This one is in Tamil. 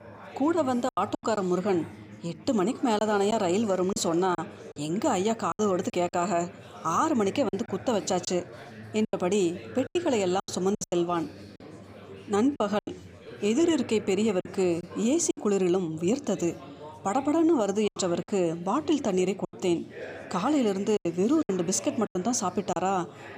கூட வந்து ஆட்டோக்கார முருகன் எட்டு மணிக்கு மேலே ரயில் வரும்னு சொன்னால் எங்கே ஐயா காது கொடுத்து கேட்காக ஆறு மணிக்கே வந்து குத்த வச்சாச்சு என்றபடி பெட்டிகளை எல்லாம் சுமந்து செல்வான் நண்பகல் எதிரிருக்கை பெரியவருக்கு ஏசி குளிரிலும் உயர்த்தது படப்படன்னு வருது என்றவருக்கு பாட்டில் தண்ணீரை கொடுத்தேன் காலையிலிருந்து வெறும் ரெண்டு பிஸ்கட் மட்டும்தான் சாப்பிட்டாரா